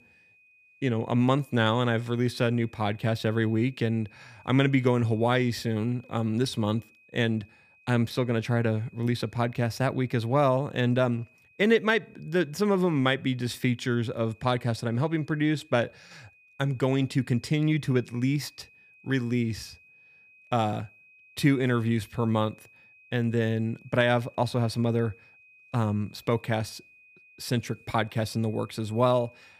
you know, a month now and I've released a new podcast every week. And I'm gonna be going to Hawaii soon, um, this month, and I'm still gonna to try to release a podcast that week as well. And um and it might the some of them might be just features of podcasts that I'm helping produce, but I'm going to continue to at least release uh two interviews per month. And then but I have also have some other um spoke casts centric podcast in the works as well